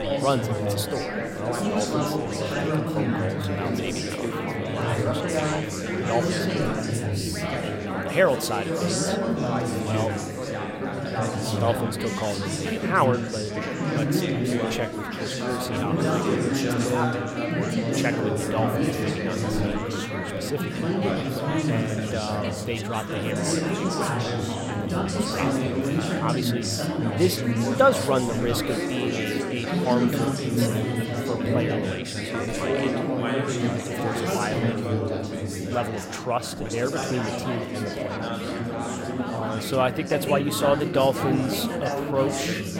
runs it it's a story well the dolphins you know they've taken phone calls about xavier howard they're fielding offers somebody offered the dolphins something from the herald side of things well dolphins took calls on xavier howard but let's check with chris greer see how likely this is to happen or check with the dolphins maybe not necessarily chris greer specifically and uh, they dropped the hammer on it pretty quick and then the news dropped and, and obviously this does run the risk of being a, a harmful incident for player relations with Miami, uh, if there's a violated level of trust there between the team and the player. Uh, so I think that's why you saw the Dolphins approach